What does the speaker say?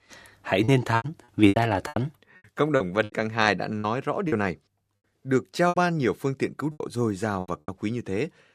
Hãy nên thánh, vì ta là thánh. Công đồng Vatican II đã nói rõ điều này. Được trao ban nhiều phương tiện cứu độ dồi dào và cao quý như thế,